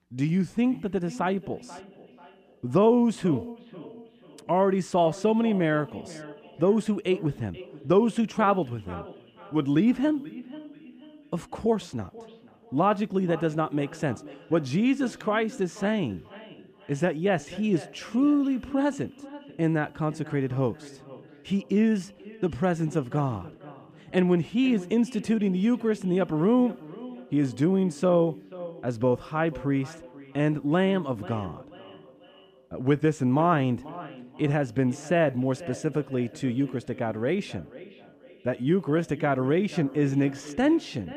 do you think that the disciples, those who already saw so many miracles, those who ate with him, those who traveled with him, would leave him? Of course not. Logically, that does not make sense. What Jesus Christ is saying is that yes, he is truly present in that consecrated host. He is the presence of God. And when he is instituting the Eucharist in the upper room, he is doing so as both high priest and Lamb of God. With this in mind, it has been said more specifically to Eucharistic adoration that Eucharistic adoration is an extension